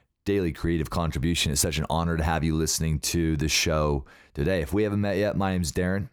daily creative contribution. It's such an honor to have you listening to the show today. If we haven't met yet, my name is Darren.